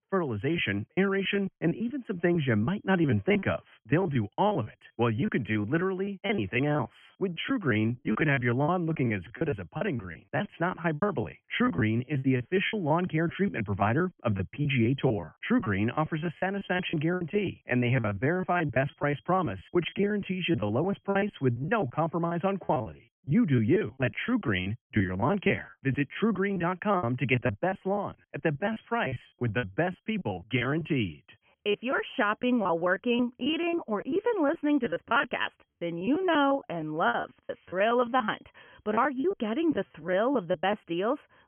fertilization, aeration, and even some things you might not even think of. They'll do all of it, while well, you can do literally anything else. With True Green, you can have your lawn looking as good as a putting green. That's not hyperbole. True green is the official lawn care treatment provider of the PGA Tour. True green offers a satisfaction guarantee, and they have a verified best price promise, which guarantees you the lowest price with no compromise on quality. You do you. Let TrueGreen do your lawn care. Visit truegreen.com to get the best lawn at the best price with the best people guaranteed. If you're shopping while working, eating, or even listening to this podcast, then you know and love the thrill of the hunt. But are you getting the thrill of the best deals?